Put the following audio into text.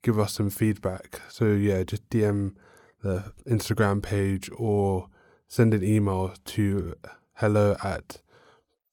give us some feedback. So, yeah, just DM the Instagram page or send an email to hello at